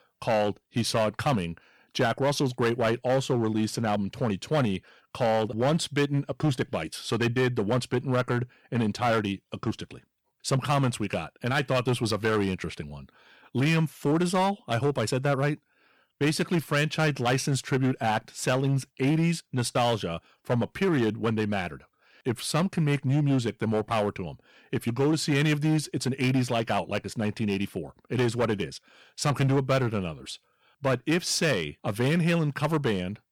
called he saw it coming jack russell's great white also released an album in 2020 called once bitten acoustic bites so they did the once bitten record in entirety acoustically Some comments we got, and I thought this was a very interesting one. Liam Fortizal, I hope I said that right. Basically, franchise licensed tribute act selling 80s nostalgia from a period when they mattered. If some can make new music, the more power to them. If you go to see any of these, it's an 80s like out, like it's 1984. It is what it is. Some can do it better than others. But if, say, a Van Halen cover band